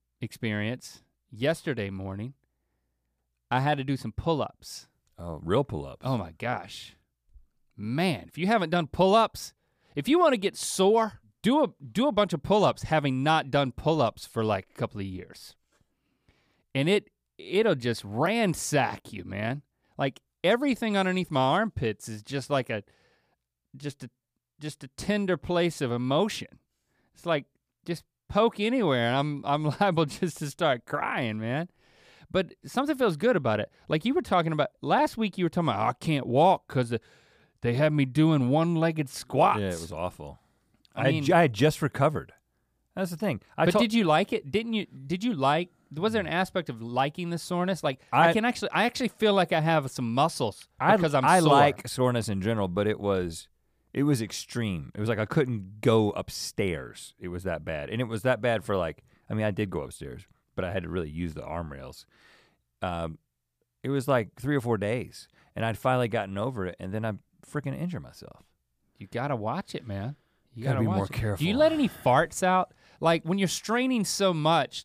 experience yesterday morning, I had to do some pull ups. Oh, real pull ups. Oh my gosh. Man, if you haven't done pull ups, if you want to get sore, do a do a bunch of pull ups having not done pull ups for like a couple of years. And it it'll just ransack you, man. Like everything underneath my armpits is just like a just a just a tender place of emotion. It's like just poke anywhere and I'm, I'm liable just to start crying, man. But something feels good about it. Like you were talking about, last week you were talking about I can't walk because they had me doing one-legged squats. Yeah it was awful. I, I, mean, had, ju- I had just recovered. That's the thing. I but told- did you like it? Didn't you, did you like, was there an aspect of liking the soreness? Like I, I can actually, I actually feel like I have some muscles I, because I'm I sore. I like soreness in general but it was, it was extreme. It was like I couldn't go upstairs. It was that bad, and it was that bad for like. I mean, I did go upstairs, but I had to really use the armrails. Um, it was like three or four days, and I'd finally gotten over it, and then I freaking injured myself. You gotta watch it, man. You gotta, gotta be watch more it. careful. Do you let any farts out? Like when you're straining so much